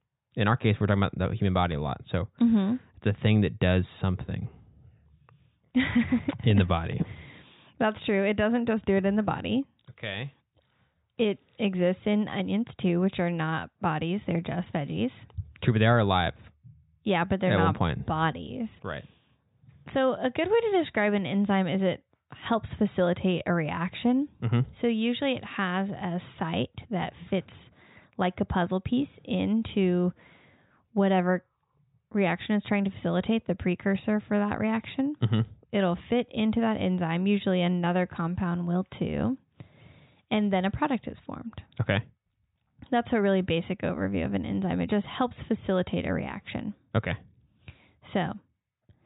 in our case, we're talking about the human body a lot. So mm-hmm. it's a thing that does something in the body. That's true. It doesn't just do it in the body. Okay. It exists in onions too, which are not bodies. They're just veggies. True, but they are alive. Yeah, but they're not point. bodies. Right. So, a good way to describe an enzyme is it helps facilitate a reaction. Mm-hmm. So, usually it has a site that fits like a puzzle piece into whatever reaction is trying to facilitate, the precursor for that reaction. Mm hmm. It'll fit into that enzyme. Usually another compound will too. And then a product is formed. Okay. That's a really basic overview of an enzyme. It just helps facilitate a reaction. Okay. So